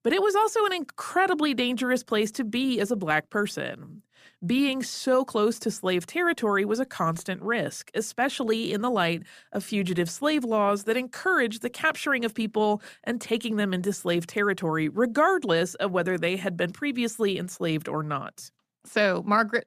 But it was also an incredibly dangerous place to be as a Black person. Being so close to slave territory was a constant risk, especially in the light of fugitive slave laws that encouraged the capturing of people and taking them into slave territory, regardless of whether they had been previously enslaved or not. So, Margaret